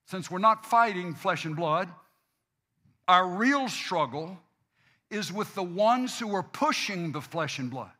since we're not fighting flesh and blood, our real struggle is with the ones who are pushing the flesh and blood.